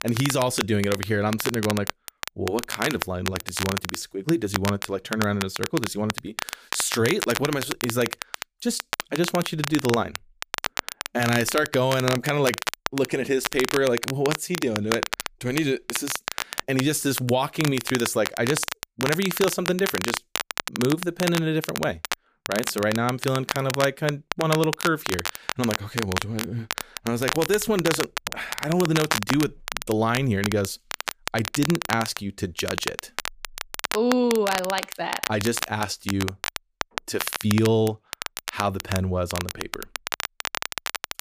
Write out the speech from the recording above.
And he's also doing it over here. And I'm sitting there going, like, well, what kind of line? Like, does he want it to be squiggly? Does he want it to like turn around in a circle? Does he want it to be straight? Like, what am I? Supposed-? He's like, just I just want you to do the line. And I start going and I'm kind of like looking at his paper, like, well, what's he doing to it? Do I need to is this and he just is walking me through this, like, I just Whenever you feel something different, just move the pen in a different way. Right. So, right now I'm feeling kind of like I want a little curve here. And I'm like, OK, well, do I? And I was like, well, this one doesn't, I don't really know what to do with the line here. And he goes, I didn't ask you to judge it. Oh, I like that. I just asked you to feel how the pen was on the paper.